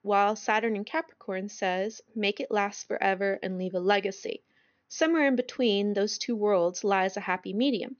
while Saturn in Capricorn says make it last forever and leave a legacy. Somewhere in between those two worlds lies a happy medium.